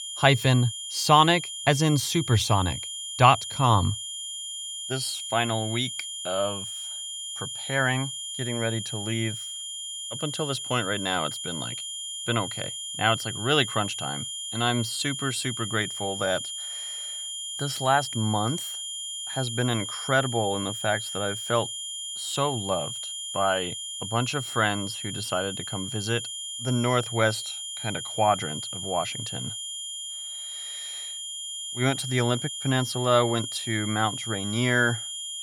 hyphen, sonic as in supersonic.com. This final week of preparing, getting ready to leave, up until this point right now, it's been like, been okay. Now it's like really crunch time. And I'm super, super grateful that this last month has been incredible in the fact that I've felt so loved by a bunch of friends who decided to come visit the Northwest kind of quadrant of Washington. We went to the Olympic Peninsula, went to Mount Rainier,